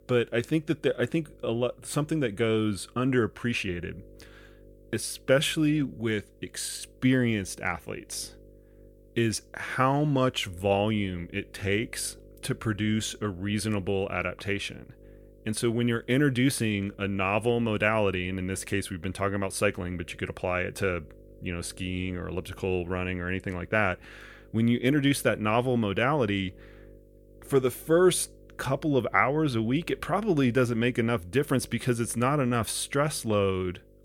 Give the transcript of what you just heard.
but I think that there, I think a something that goes underappreciated, especially with experienced athletes, is how much volume it takes to produce a reasonable adaptation. And so when you're introducing a novel modality and in this case we've been talking about cycling but you could apply it to you know skiing or elliptical running or anything like that when you introduce that novel modality for the first couple of hours a week it probably doesn't make enough difference because it's not enough stress load